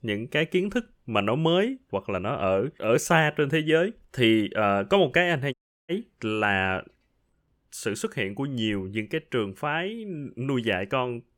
những cái kiến thức mà nó mới hoặc là nó ở ở xa trên thế giới thì à, có một cái anh hay thấy là sự xuất hiện của nhiều những cái trường phái nuôi dạy con